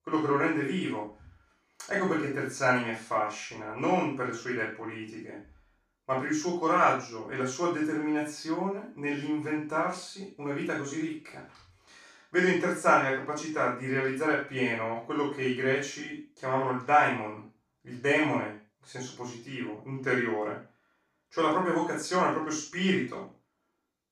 quello che lo rende vivo. Ecco perché Terzani mi affascina, non per le sue idee politiche, ma per il suo coraggio e la sua determinazione nell'inventarsi una vita così ricca. Vedo in Terzani la capacità di realizzare appieno quello che i greci chiamavano il daimon, il demone in senso positivo, interiore, cioè la propria vocazione, il proprio spirito,